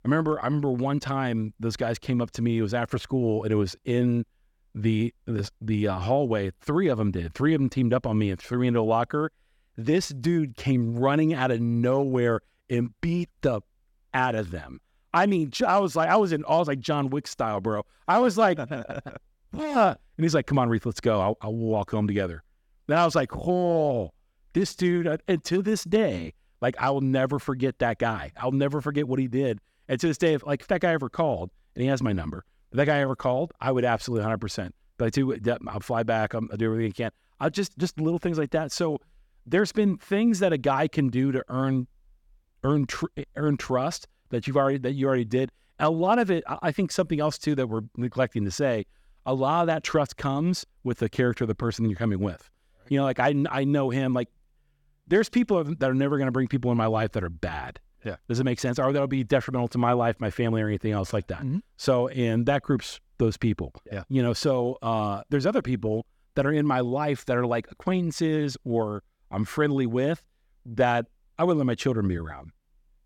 I remember, I remember one time those guys came up to me. It was after school and it was in the this the, the uh, hallway. Three of them did. Three of them teamed up on me and threw me into a locker. This dude came running out of nowhere and beat the out of them. I mean, I was like, I was in, I was like John Wick style, bro. I was like, yeah. and he's like, "Come on, Reef, let's go. I'll, I'll walk home together." Then I was like, "Oh, this dude." I, and to this day, like, I will never forget that guy. I'll never forget what he did. And to this day, if, like, if that guy ever called and he has my number, if that guy ever called, I would absolutely 100. But I do, I'll fly back. I'll, I'll do everything I can. I'll just, just little things like that. So. There's been things that a guy can do to earn earn tr- earn trust that you've already that you already did. And a lot of it, I think, something else too that we're neglecting to say. A lot of that trust comes with the character of the person you're coming with. Right. You know, like I, I know him. Like, there's people that are never going to bring people in my life that are bad. Yeah, does it make sense? Or that'll be detrimental to my life, my family, or anything else like that. Mm-hmm. So, and that groups those people. Yeah. you know. So, uh, there's other people that are in my life that are like acquaintances or I'm friendly with that. I wouldn't let my children be around.